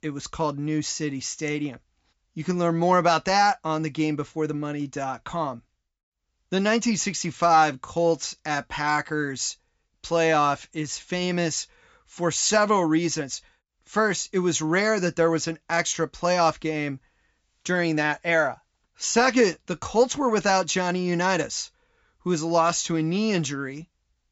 it was called New City Stadium. You can learn more about that on thegamebeforethemoney.com. The 1965 Colts at Packers playoff is famous for several reasons. First, it was rare that there was an extra playoff game during that era. Second, the Colts were without Johnny Unitas, who was lost to a knee injury.